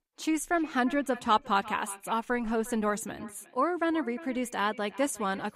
Choose from hundreds of top podcasts offering host endorsements, or run a reproduced ad like this one